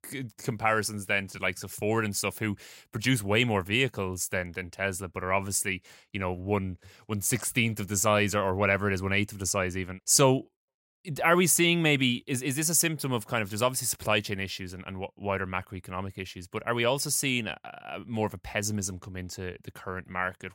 know c- comparisons then to like so ford and stuff who produce way more vehicles than than tesla but are obviously you know one one sixteenth of the size or, or whatever it is one eighth of the size even so are we seeing maybe, is, is this a symptom of kind of, there's obviously supply chain issues and, and wider macroeconomic issues, but are we also seeing a, a, more of a pessimism come into the current market?